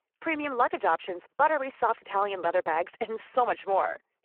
premium luggage options, buttery soft Italian leather bags, and so much more.